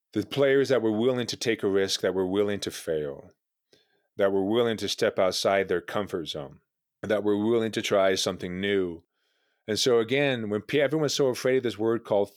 The players that were willing to take a risk, that were willing to fail, that were willing to step outside their comfort zone, and that were willing to try something new. And so again, when P- everyone's so afraid of this word called